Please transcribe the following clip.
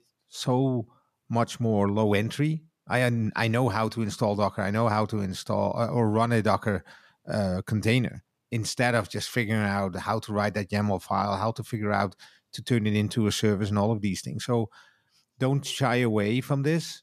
so much more low entry. I, I know how to install Docker. I know how to install uh, or run a Docker uh, container instead of just figuring out how to write that YAML file, how to figure out to turn it into a service, and all of these things. So don't shy away from this,